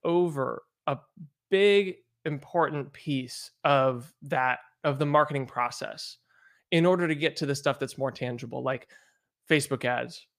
over a big important piece of that of the marketing process in order to get to the stuff that's more tangible like facebook ads